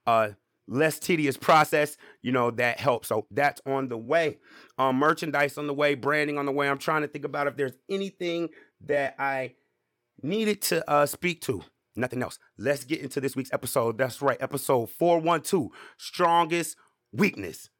uh, less tedious process, you know, that helps. So that's on the way. Um, merchandise on the way, branding on the way. I'm trying to think about if there's anything that I needed to uh, speak to. Nothing else. Let's get into this week's episode. That's right, episode 412 Strongest Weakness.